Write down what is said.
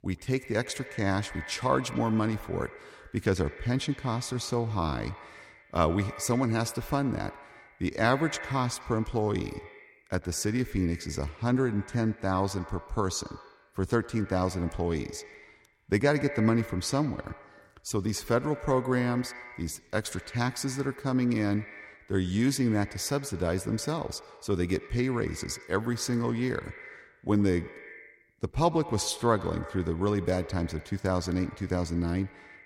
we take the extra cash we charge more money for it because our pension costs are so high uh, we, someone has to fund that the average cost per employee at the city of phoenix is 110000 per person for 13000 employees they got to get the money from somewhere so these federal programs these extra taxes that are coming in they're using that to subsidize themselves. so they get pay raises every single year. When they, the public was struggling through the really bad times of 2008 and